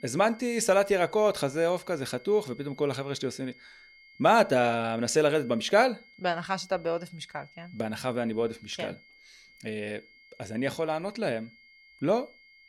הזמנתי סלט ירקות, חזה עוף כזה חתוך, ופתאום כל החבר'ה שלי עושים לי... מה, אתה מנסה לרדת במשקל? בהנחה שאתה בעודף משקל, כן? בהנחה ואני בעודף משקל. כן. Uh, אז אני יכול לענות להם? לא,